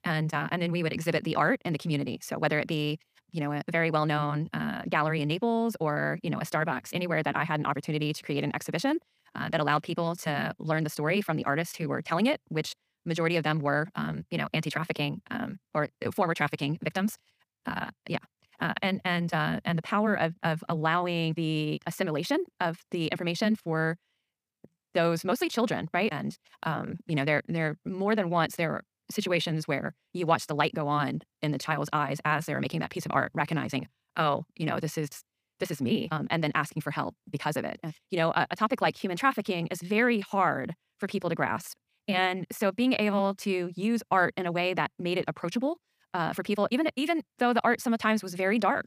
and uh, and then we would exhibit the art and the community so whether it be you know a very well known uh, gallery in naples or you know a starbucks anywhere that i had an opportunity to create an exhibition uh, that allowed people to learn the story from the artists who were telling it, which majority of them were, um, you know, anti-trafficking um, or former trafficking victims. Uh, yeah, uh, and and uh, and the power of of allowing the assimilation of the information for those mostly children, right and um you know there they're more than once there are situations where you watch the light go on in the child's eyes as they are making that piece of art recognizing oh you know this is this is me um and then asking for help because of it you know a, a topic like human trafficking is very hard for people to grasp and so, being able to use art in a way that made it approachable uh, for people, even even though the art sometimes was very